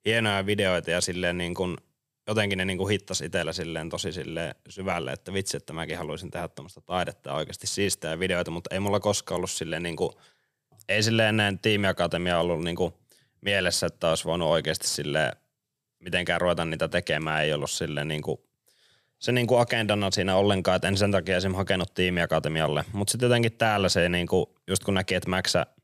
hienoja videoita ja silleen niin kun jotenkin ne niin hittas itellä silleen tosi silleen syvälle, että vitsi, että mäkin haluaisin tehdä tämmöistä taidetta oikeasti siistää videoita, mutta ei mulla koskaan ollut silleen, niin kun, ei silleen ennen tiimiakatemia ollut niin kun, mielessä, että olisi voinut oikeasti sille mitenkään ruveta niitä tekemään, ei ollut sille niin se niinku agendana siinä ollenkaan, että en sen takia esimerkiksi hakenut tiimiakatemialle, mut sitten jotenkin täällä se niin just kun näki, että